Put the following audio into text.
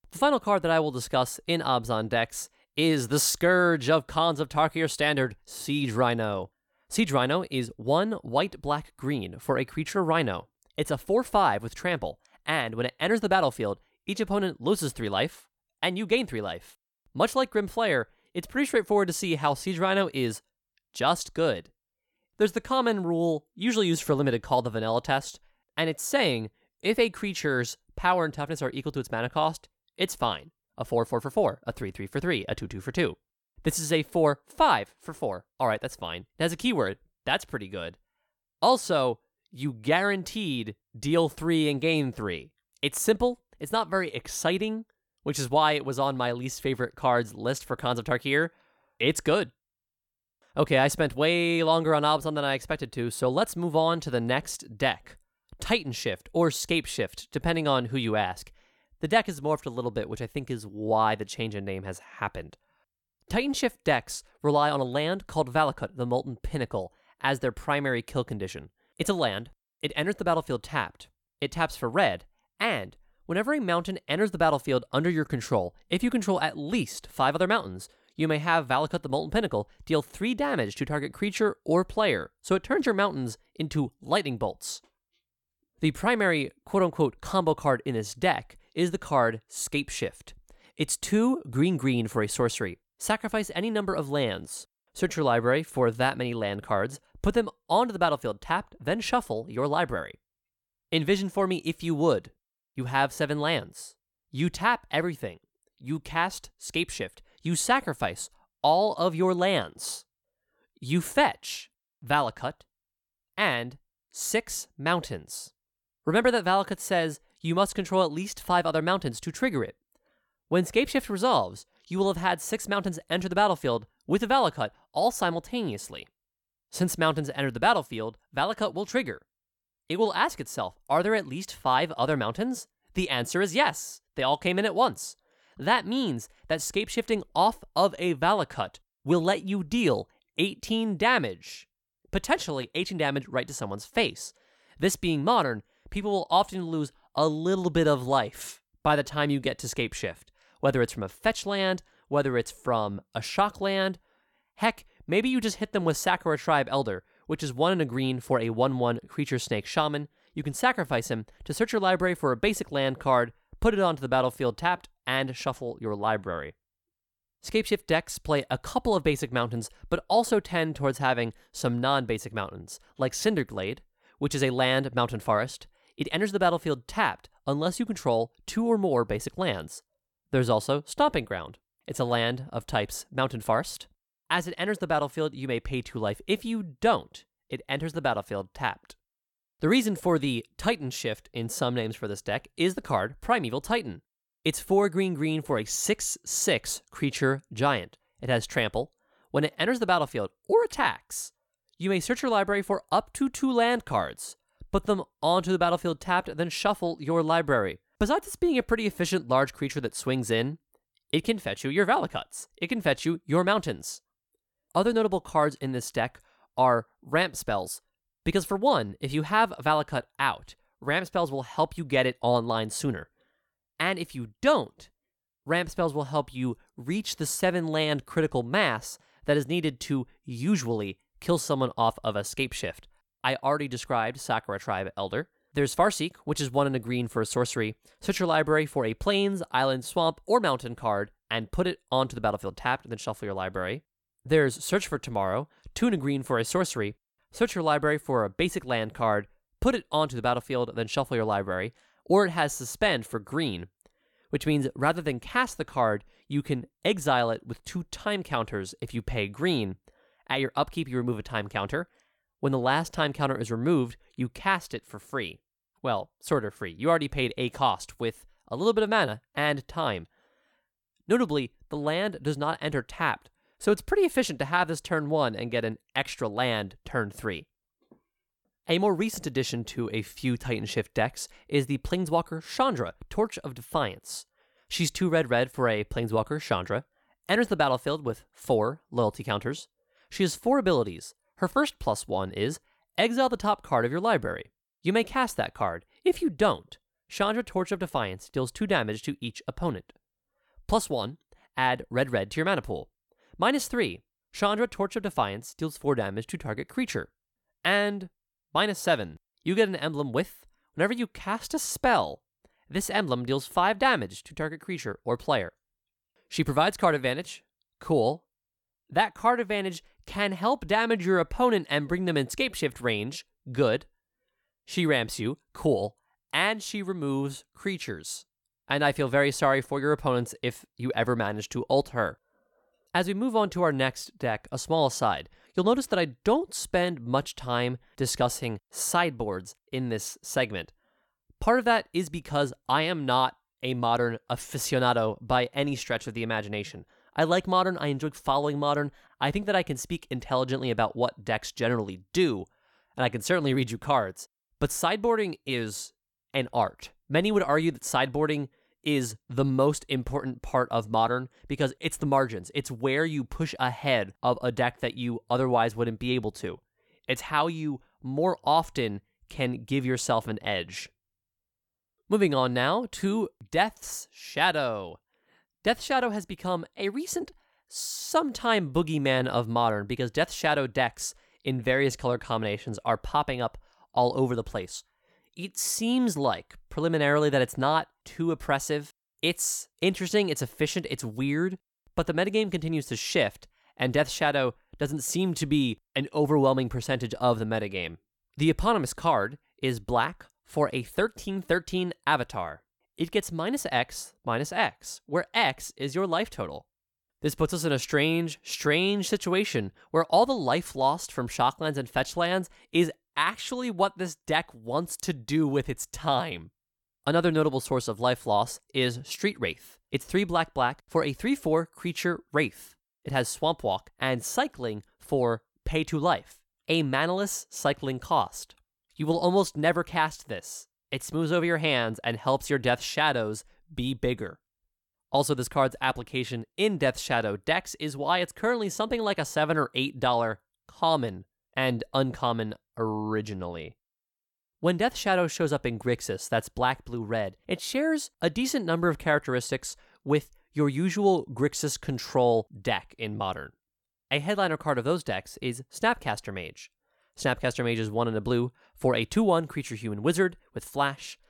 The final card that I will discuss in on decks is the scourge of Cons of Tarkir Standard, Siege Rhino. Siege Rhino is one white-black-green for a creature Rhino. It's a 4-5 with Trample. And when it enters the battlefield, each opponent loses 3 life, and you gain 3 life. Much like Grim Flayer, it's pretty straightforward to see how Siege Rhino is just good. There's the common rule, usually used for a limited, called the Vanilla Test, and it's saying if a creature's power and toughness are equal to its mana cost, it's fine. A 4 4 for 4, a 3 3 for 3, a 2 2 for 2. This is a 4 5 for 4. Alright, that's fine. It has a keyword. That's pretty good. Also, you guaranteed deal three and gain three. It's simple. It's not very exciting, which is why it was on my least favorite cards list for Cons of Tarkir. It's good. Okay, I spent way longer on obson than I expected to, so let's move on to the next deck, Titan Shift or Scape Shift, depending on who you ask. The deck has morphed a little bit, which I think is why the change in name has happened. Titan Shift decks rely on a land called Valakut, the Molten Pinnacle, as their primary kill condition it's a land it enters the battlefield tapped it taps for red and whenever a mountain enters the battlefield under your control if you control at least five other mountains you may have valakut the molten pinnacle deal three damage to target creature or player so it turns your mountains into lightning bolts the primary quote-unquote combo card in this deck is the card scape shift it's two green-green for a sorcery sacrifice any number of lands search your library for that many land cards Put them onto the battlefield, tapped, then shuffle your library. Envision for me if you would. You have seven lands. You tap everything. You cast Scapeshift. You sacrifice all of your lands. You fetch Valakut and six mountains. Remember that Valakut says you must control at least five other mountains to trigger it. When Scapeshift resolves, you will have had six mountains enter the battlefield with a Valakut all simultaneously. Since mountains enter the battlefield, Valakut will trigger. It will ask itself, are there at least five other mountains? The answer is yes, they all came in at once. That means that scapeshifting off of a Valakut will let you deal 18 damage, potentially 18 damage right to someone's face. This being modern, people will often lose a little bit of life by the time you get to scapeshift, whether it's from a fetch land, whether it's from a shock land. Heck, Maybe you just hit them with Sakura Tribe Elder, which is one and a green for a 1 1 Creature Snake Shaman. You can sacrifice him to search your library for a basic land card, put it onto the battlefield tapped, and shuffle your library. Scapeshift decks play a couple of basic mountains, but also tend towards having some non basic mountains, like Cinderglade, which is a land mountain forest. It enters the battlefield tapped unless you control two or more basic lands. There's also Stomping Ground, it's a land of types mountain forest. As it enters the battlefield, you may pay two life. If you don't, it enters the battlefield tapped. The reason for the Titan Shift in some names for this deck is the card Primeval Titan. It's four green green for a six six creature giant. It has trample. When it enters the battlefield or attacks, you may search your library for up to two land cards, put them onto the battlefield tapped, then shuffle your library. Besides this being a pretty efficient large creature that swings in, it can fetch you your Valakuts, it can fetch you your mountains. Other notable cards in this deck are ramp spells. Because for one, if you have Valakut out, ramp spells will help you get it online sooner. And if you don't, ramp spells will help you reach the seven land critical mass that is needed to usually kill someone off of a scapeshift. I already described Sakura Tribe Elder. There's Farseek, which is one in a green for a sorcery. Search your library for a plains, island, swamp, or mountain card, and put it onto the battlefield tapped, and then shuffle your library. There's Search for Tomorrow, Tune a Green for a Sorcery, Search your library for a basic land card, put it onto the battlefield, then shuffle your library, or it has Suspend for Green. Which means rather than cast the card, you can exile it with two time counters if you pay green. At your upkeep, you remove a time counter. When the last time counter is removed, you cast it for free. Well, sort of free. You already paid a cost with a little bit of mana and time. Notably, the land does not enter tapped. So, it's pretty efficient to have this turn 1 and get an extra land turn 3. A more recent addition to a few Titan Shift decks is the Planeswalker Chandra Torch of Defiance. She's 2 red red for a Planeswalker Chandra. Enters the battlefield with 4 loyalty counters. She has 4 abilities. Her first plus 1 is exile the top card of your library. You may cast that card. If you don't, Chandra Torch of Defiance deals 2 damage to each opponent. Plus 1 add red red to your mana pool. Minus three, Chandra Torch of Defiance deals four damage to target creature. And minus seven, you get an emblem with. Whenever you cast a spell, this emblem deals five damage to target creature or player. She provides card advantage. Cool. That card advantage can help damage your opponent and bring them in scapeshift range. Good. She ramps you. Cool. And she removes creatures. And I feel very sorry for your opponents if you ever manage to ult her as we move on to our next deck a small aside you'll notice that i don't spend much time discussing sideboards in this segment part of that is because i am not a modern aficionado by any stretch of the imagination i like modern i enjoy following modern i think that i can speak intelligently about what decks generally do and i can certainly read you cards but sideboarding is an art many would argue that sideboarding is the most important part of modern because it's the margins. It's where you push ahead of a deck that you otherwise wouldn't be able to. It's how you more often can give yourself an edge. Moving on now to Death's Shadow. Death Shadow has become a recent sometime boogeyman of modern because Death Shadow decks in various color combinations are popping up all over the place. It seems like Preliminarily, that it's not too oppressive. It's interesting, it's efficient, it's weird, but the metagame continues to shift, and Death Shadow doesn't seem to be an overwhelming percentage of the metagame. The eponymous card is black for a 1313 avatar. It gets minus X minus X, where X is your life total. This puts us in a strange, strange situation where all the life lost from Shocklands and Fetchlands is actually what this deck wants to do with its time. Another notable source of life loss is Street Wraith. It's 3 black black for a 3-4 creature Wraith. It has Swamp Walk and Cycling for Pay to Life, a manaless cycling cost. You will almost never cast this. It smooths over your hands and helps your Death Shadows be bigger. Also, this card's application in Death Shadow decks is why it's currently something like a $7 or $8 common and uncommon originally. When Death Shadow shows up in Grixis, that's black, blue, red, it shares a decent number of characteristics with your usual Grixis control deck in modern. A headliner card of those decks is Snapcaster Mage. Snapcaster Mage is one in a blue for a 2 1 creature, human, wizard with flash.